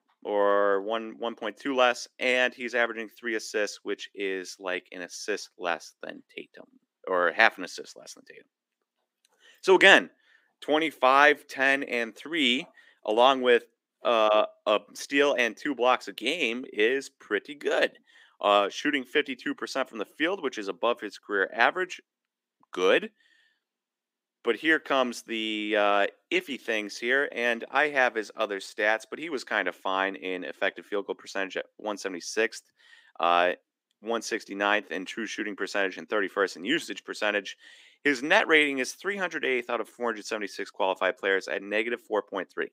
Or one 1.2 less, and he's averaging three assists, which is like an assist less than Tatum, or half an assist less than Tatum. So, again, 25, 10, and three, along with uh, a steal and two blocks a game, is pretty good. Uh, shooting 52% from the field, which is above his career average, good. But here comes the uh, iffy things here. And I have his other stats, but he was kind of fine in effective field goal percentage at 176th, uh, 169th in true shooting percentage, and 31st and usage percentage. His net rating is 308th out of 476 qualified players at negative